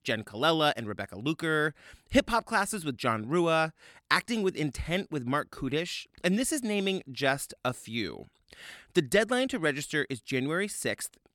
Jen Colella, and Rebecca Luker. Hip hop classes with John Rua, acting with intent with Mark Kudish, and this is naming just a few. The deadline to register is January 6th,